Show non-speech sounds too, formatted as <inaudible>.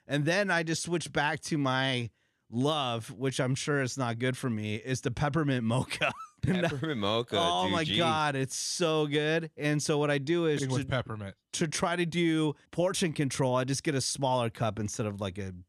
And then I just switched back to my love, which I'm sure is not good for me, is the peppermint mocha. Peppermint <laughs> I, mocha. Oh dude, my geez. God, it's so good. And so what I do is English just, peppermint to try to do portion control i just get a smaller cup instead of like a